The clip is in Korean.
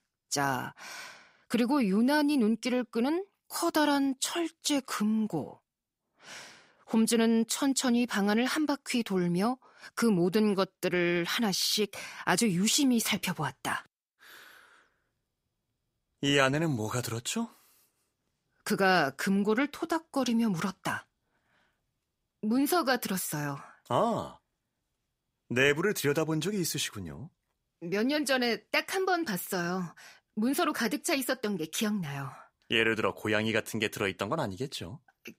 그리고 유난히 눈길을 끄는 커다란 철제 금고. 홈즈는 천천히 방 안을 한 바퀴 돌며 그 모든 것들을 하나씩 아주 유심히 살펴보았다. 이 안에는 뭐가 들었죠? 그가 금고를 토닥거리며 물었다. 문서가 들었어요. 아. 내부를 들여다 본 적이 있으시군요. 몇년 전에 딱한번 봤어요. 문서로 가득 차 있었던 게 기억나요. 예를 들어, 고양이 같은 게 들어있던 건 아니겠죠?